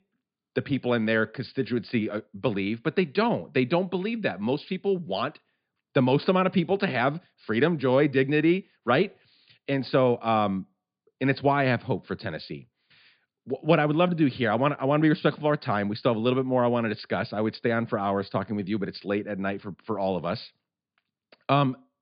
the people in their constituency believe but they don't they don't believe that most people want the most amount of people to have freedom joy dignity right and so um and it's why i have hope for tennessee what I would love to do here, I want—I want to be respectful of our time. We still have a little bit more I want to discuss. I would stay on for hours talking with you, but it's late at night for for all of us. Um,